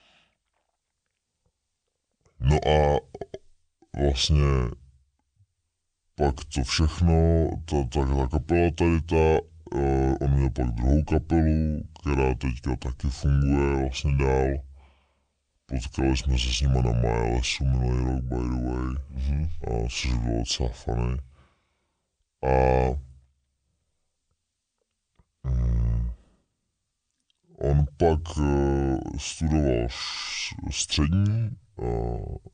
No a vlastně, pak to všechno, ta, ta, ta kapela tady, ta uh, on měl pak druhou kapelu, která teďka taky funguje vlastně dál. Potkali jsme se s nima na Milesu minulý rok, by the way, mm-hmm. uh, což bylo docela funny. A mm, on pak uh, studoval š- střední